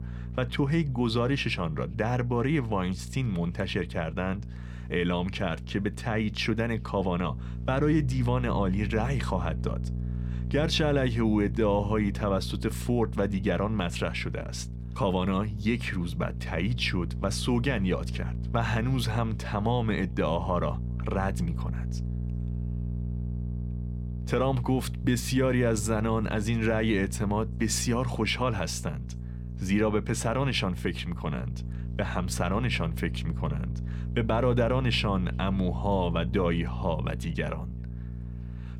و توهی گزارششان را درباره واینستین منتشر کردند اعلام کرد که به تایید شدن کاوانا برای دیوان عالی رأی خواهد داد گرچه علیه او ادعاهایی توسط فورد و دیگران مطرح شده است کاوانا یک روز بعد تایید شد و سوگن یاد کرد و هنوز هم تمام ادعاها را رد می کند. ترامپ گفت بسیاری از زنان از این رأی اعتماد بسیار خوشحال هستند زیرا به پسرانشان فکر می کنند به همسرانشان فکر می کنند به برادرانشان اموها و داییها و دیگران